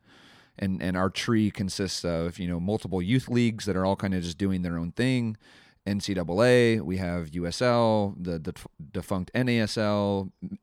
and and our tree consists of, you know, multiple youth leagues that are all kind of just doing their own thing. NCAA, we have USL, the def- defunct NASL,